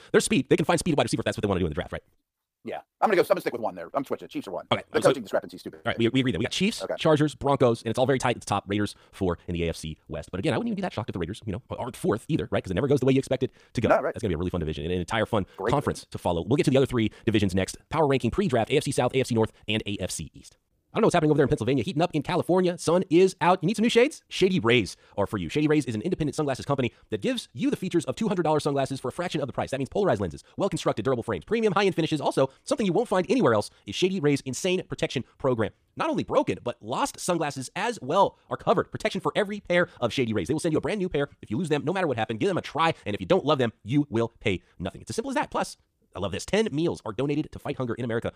their speed. They can find speed at wide receiver if that's what they want to do in the draft, right? Yeah. I'm going to go, I'm going to stick with one there. I'm switching Chiefs are one. Okay. Right. The so coaching it, discrepancy is stupid. All right. We, we agree then. We got Chiefs, okay. Chargers, Broncos, and it's all very tight at the top. Raiders, four in the AFC West. But again, I wouldn't even be that shocked if the Raiders, you know, aren't fourth either, right? Because it never goes the way you expect it to go. No, right. That's going to be a really fun division and an entire fun Great conference division. to follow. We'll get to the other three divisions next. Power ranking pre draft AFC South, AFC North, and AFC East. I don't know what's happening over there in Pennsylvania. Heating up in California. Sun is out. You need some new shades? Shady Rays are for you. Shady Rays is an independent sunglasses company that gives you the features of $200 sunglasses for a fraction of the price. That means polarized lenses, well constructed, durable frames, premium, high end finishes. Also, something you won't find anywhere else. Is Shady Ray's insane protection program? Not only broken, but lost sunglasses as well are covered. Protection for every pair of Shady Rays. They will send you a brand new pair. If you lose them, no matter what happened, give them a try. And if you don't love them, you will pay nothing. It's as simple as that. Plus, I love this 10 meals are donated to fight hunger in America